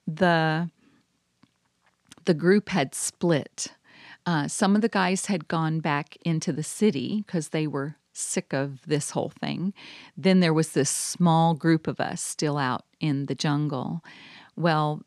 the the group had split. Uh, some of the guys had gone back into the city because they were sick of this whole thing then there was this small group of us still out in the jungle well